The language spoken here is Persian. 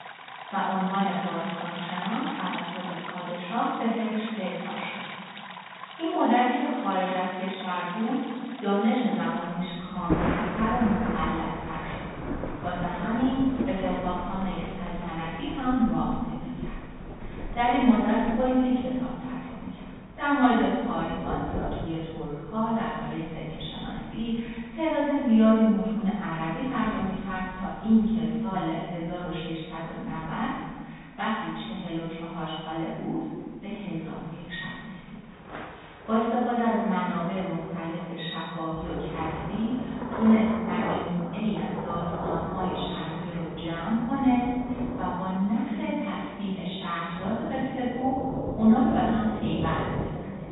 و عنوان باستانشناس توسط پادشاه بهش اعطا شد این مدتی که خارج از کشور بود دانش زبانیش کاملتر و مسلطتر شد واسه همین به کتابخانه سلطنتی هم راه پیدا کرد. در این مدت کلی کتاب ترجمه کرد. در مورد تاریخ و امپراتوری ترک ها درباره سکه شناسی تعداد زیادی متون عربی ترجمه کرد تا اینکه سال 1690 وقتی چهل و چهار ساله بود به هزار و یک شب رسید. با استفاده از منابع مختلف شفاهی و کتبی تونست مجموعه ای از داستانهای شرقی رو جمع کنه و با نخ تسبیح شهرزاد قصه گو اونا رو به هم پیوند بزنه.